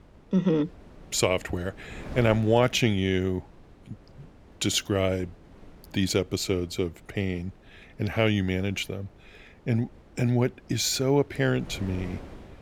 mm-hmm. software, and I'm watching you describe these episodes of pain and how you manage them. And, and what is so apparent to me